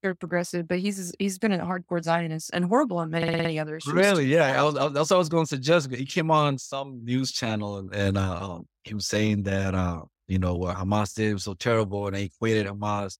Progressive, but he's he's been a hardcore Zionist and horrible on many others. Really, too. yeah, I was, I was, that's what I was going to suggest. He came on some news channel and uh, um, he was saying that uh, you know what Hamas did so terrible, and he equated Hamas